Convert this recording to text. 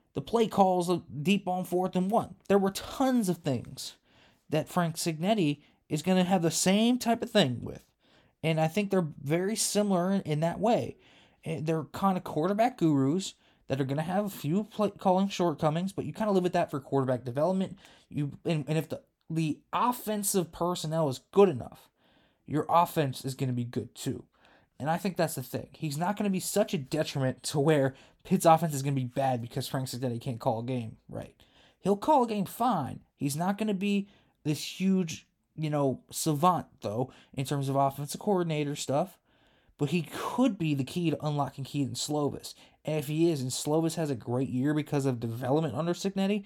the play calls of deep on fourth and one. There were tons of things, that Frank Signetti. Is going to have the same type of thing with. And I think they're very similar in that way. They're kind of quarterback gurus that are going to have a few play- calling shortcomings, but you kind of live with that for quarterback development. You And, and if the, the offensive personnel is good enough, your offense is going to be good too. And I think that's the thing. He's not going to be such a detriment to where Pitt's offense is going to be bad because Frank said that he can't call a game right. He'll call a game fine. He's not going to be this huge. You know, savant though in terms of offensive coordinator stuff, but he could be the key to unlocking Keaton Slovis. And if he is, and Slovis has a great year because of development under sicknetty